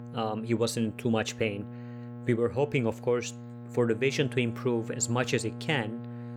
Um, he wasn't in too much pain. We were hoping, of course, for the vision to improve as much as it can